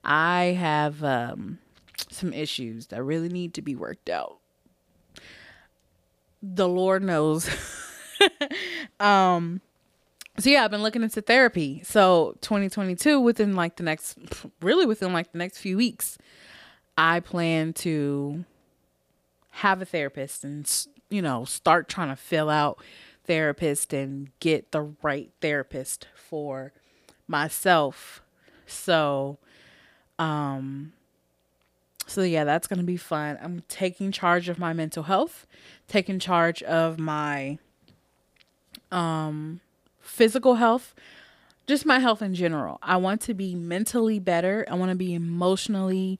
I have um, some issues that really need to be worked out the lord knows um so yeah i've been looking into therapy so 2022 within like the next really within like the next few weeks i plan to have a therapist and you know start trying to fill out therapist and get the right therapist for myself so um so, yeah, that's going to be fun. I'm taking charge of my mental health, taking charge of my um, physical health, just my health in general. I want to be mentally better. I want to be emotionally,